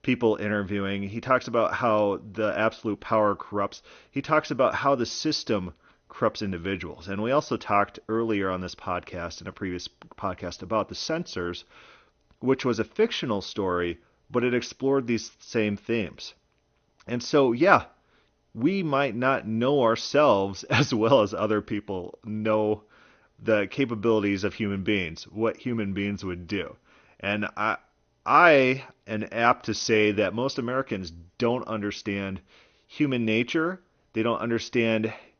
people interviewing he talks about how the absolute power corrupts he talks about how the system Corrupts individuals. And we also talked earlier on this podcast in a previous podcast about the censors which was a fictional story, but it explored these same themes. And so, yeah, we might not know ourselves as well as other people know the capabilities of human beings, what human beings would do. And I I am apt to say that most Americans don't understand human nature. They don't understand